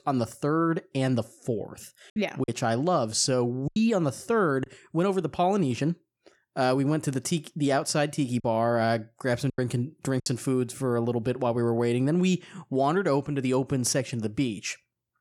on the third and the fourth yeah which i love so we on the third went over the polynesian uh, we went to the tiki, the outside tiki bar, uh, grabbed some drink and, drinks and foods for a little bit while we were waiting. Then we wandered open to the open section of the beach,